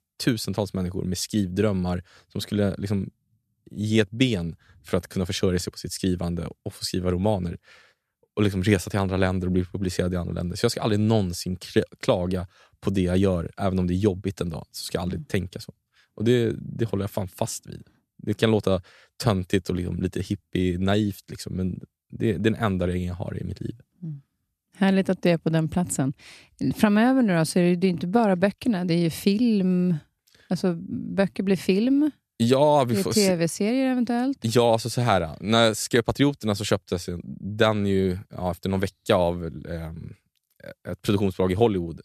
tusentals människor med skrivdrömmar som skulle liksom, ge ett ben för att kunna försörja sig på sitt skrivande och få skriva romaner och liksom resa till andra länder och bli publicerad i andra länder. Så jag ska aldrig någonsin klaga på det jag gör. Även om det är jobbigt en dag, så ska jag aldrig tänka så. Och Det, det håller jag fan fast vid. Det kan låta töntigt och liksom lite hippie-naivt, liksom, men det är den enda regeln jag har i mitt liv. Mm. Härligt att du är på den platsen. Framöver nu då, så är det inte bara böckerna, det är ju film. alltså Böcker blir film. Ja, vi får tv-serier eventuellt? Ja, alltså så när här när ska Patrioterna så köptes den ju ja, efter någon vecka av eh, ett produktionsbolag i Hollywood